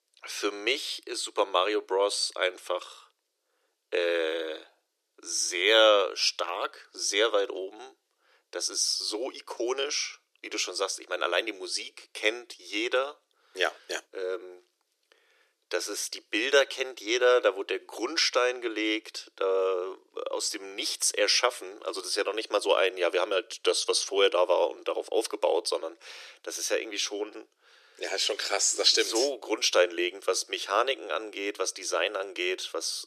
für mich ist Super Mario Bros. einfach, äh, sehr stark, sehr weit oben. Das ist so ikonisch, wie du schon sagst. Ich meine, allein die Musik kennt jeder. Ja, ja. Ähm, das ist, die Bilder kennt jeder. Da wurde der Grundstein gelegt, da aus dem Nichts erschaffen. Also das ist ja noch nicht mal so ein, ja, wir haben halt das, was vorher da war und darauf aufgebaut, sondern das ist ja irgendwie schon, ja, ist schon krass, das stimmt. So grundsteinlegend, was Mechaniken angeht, was Design angeht, was äh,